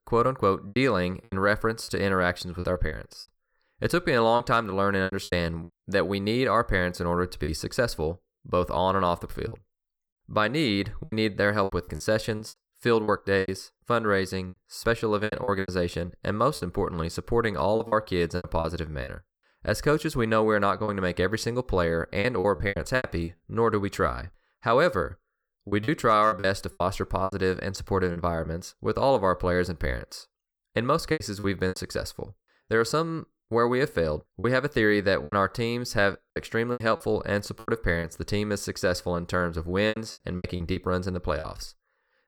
quote unquote dealing in reference to interactions with our parents. It took me a long time to learn and understand that we need our parents in order to be successful, both on and off the field. By need, we need their help with concessions fieldwork days, fundraising, special event organization, and most importantly, supporting all of our kids in a positive manner. As coaches, we know we're not going to make every single player and or parents happy, nor do we try. However, we do try our best to foster positive and supportive environments with all of our players and parents. In most cases, we've been successful. There are some where we have failed. We have a theory that when our teams have extremely helpful and supportive parents, the team is successful in terms of wins and making deep runs in the playoffs.